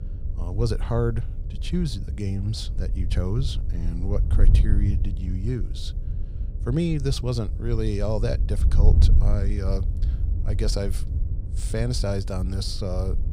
uh, was it hard to choose the games that you chose and what criteria did you use? For me, this wasn't really all that difficult. I, uh, I guess I've fantasized on this uh,